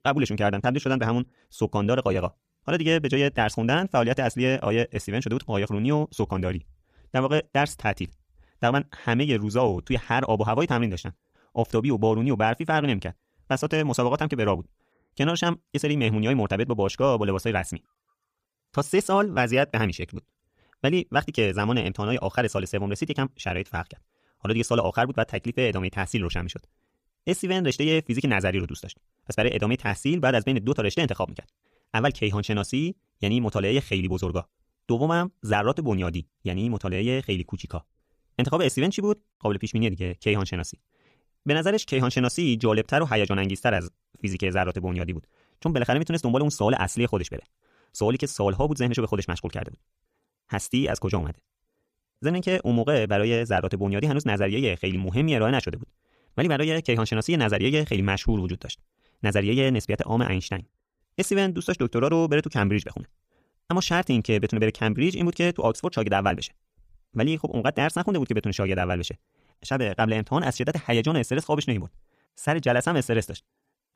قبولشون کردن تبدیل شدن به همون سکاندار قایقا حالا دیگه به جای درس خوندن فعالیت اصلی آیه استیون شده بود قایق رونی و سکانداری در واقع درس تعطیل تقریبا در همه روزا و توی هر آب و هوایی تمرین داشتند. آفتابی و بارونی و برفی فرقی نمیکرد بسات مسابقات هم که به راه بود کنارش هم یه سری مهمونی های مرتبط با باشگاه با لباس های رسمی تا سه سال وضعیت به همین شکل بود ولی وقتی که زمان امتحان آخر سال سوم رسید یکم شرایط فرق کرد حالا دیگه سال آخر بود و تکلیف ادامه تحصیل روشن می شد. استیون رشته فیزیک نظری رو دوست داشت. پس برای ادامه تحصیل بعد از بین دو تا رشته انتخاب می کرد. اول کیهانشناسی شناسی یعنی مطالعه خیلی بزرگا. دومم ذرات بنیادی یعنی مطالعه خیلی کوچیکا. انتخاب استیون چی بود؟ قابل پیشمینیه دیگه کیهان شناسی. به نظرش کیهانشناسی جالبتر و حیجان انگیزتر از فیزیک ذرات بنیادی بود چون بالاخره میتونست دنبال اون سوال اصلی خودش بره سوالی که سالها بود ذهنشو به خودش مشغول کرده بود هستی از کجا اومده؟ ضمن اینکه اون موقع برای ذرات بنیادی هنوز نظریه خیلی مهمی ارائه نشده بود ولی برای کیهانشناسی نظریه خیلی مشهور وجود داشت نظریه نسبیت عام اینشتین استیون دوست داشت دکترا رو بره تو کمبریج بخونه اما شرط این که بتونه بره کمبریج این بود که تو آکسفورد شاگرد اول بشه ولی خب اونقدر درس نخونده بود که بتونه شاگرد اول بشه شب قبل امتحان از شدت هیجان و استرس خوابش نهی برد سر جلسه هم استرس داشت